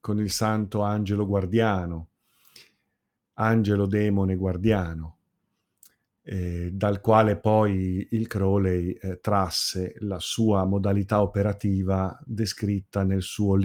con il santo angelo guardiano, angelo demone guardiano, eh, dal quale poi il Crowley eh, trasse la sua modalità operativa descritta nel suo